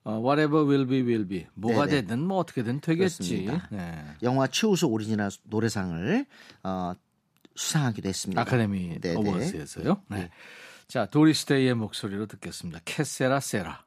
어, whatever will be will be. 뭐가 네네. 되든 뭐 어떻게든 되겠지. 네. 영화 최우수 오리지널 노래상을 어, 수상하기도 했습니다. 아카데미 어워즈에서요. 네. 네. 자, 도리스데이의 목소리로 듣겠습니다. 캐세라 세라.